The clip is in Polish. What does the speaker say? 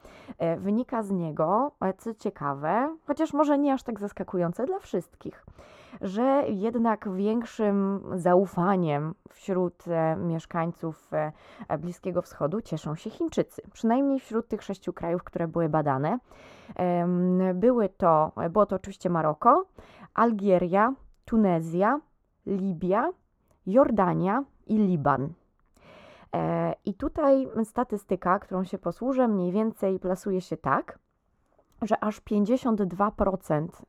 Wynika z niego, co ciekawe, chociaż może nie aż tak zaskakujące dla wszystkich, że jednak większym zaufaniem wśród mieszkańców Bliskiego Wschodu cieszą się Chińczycy, przynajmniej wśród tych sześciu krajów, które były badane. Były to, było to oczywiście Maroko, Algieria, Tunezja, Libia, Jordania i Liban. I tutaj statystyka, którą się posłużę, mniej więcej plasuje się tak, że aż